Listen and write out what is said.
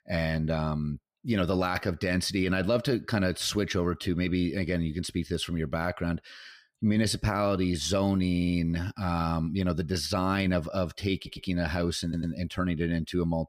and um, you know the lack of density and I'd love to kind of switch over to maybe again you can speak to this from your background municipality zoning um, you know the design of of taking a house and, and turning it into a